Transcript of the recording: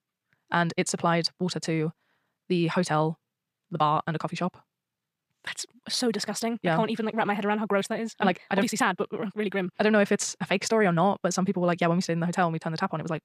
And it supplied water to the hotel, the bar, and a coffee shop. That's so disgusting! Yeah. I can't even like wrap my head around how gross that is. And I'm like, obviously sad, but really grim. I don't know if it's a fake story or not, but some people were like, "Yeah, when we stayed in the hotel and we turned the tap on, it was like